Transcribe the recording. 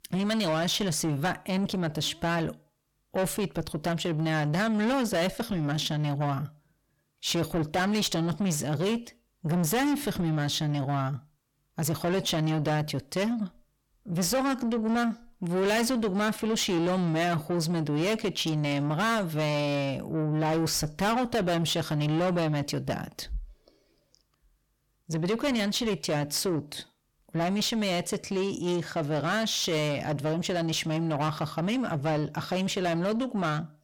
האם אני רואה שלסביבה אין כמעט השפעה על אופי התפתחותם של בני האדם? לא, זה ההפך ממה שאני רואה. שיכולתם להשתנות מזערית? גם זה ההפך ממה שאני רואה. אז יכול להיות שאני יודעת יותר? וזו רק דוגמה, ואולי זו דוגמה אפילו שהיא לא מאה אחוז מדויקת, שהיא נאמרה ואולי הוא סתר אותה בהמשך, אני לא באמת יודעת. זה בדיוק העניין של התייעצות. אולי מי שמייעצת לי היא חברה שהדברים שלה נשמעים נורא חכמים, אבל החיים שלה הם לא דוגמה